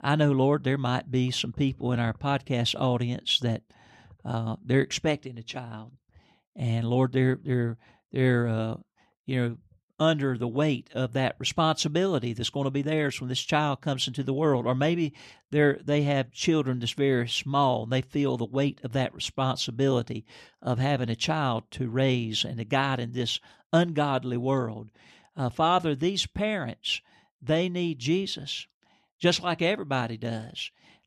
I know, Lord, there might be some people in our podcast audience that uh, they're expecting a child, and Lord, they're they're they're uh, you know under the weight of that responsibility that's going to be theirs when this child comes into the world. Or maybe they they have children that's very small and they feel the weight of that responsibility of having a child to raise and to guide in this ungodly world. Uh, Father, these parents, they need Jesus just like everybody does.